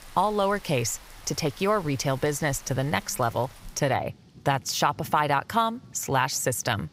all lowercase to take your retail business to the next level today that's shopify.com slash system